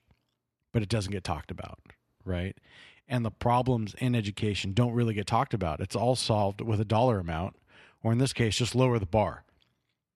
but it doesn't get talked about, right? And the problems in education don't really get talked about. It's all solved with a dollar amount or in this case just lower the bar.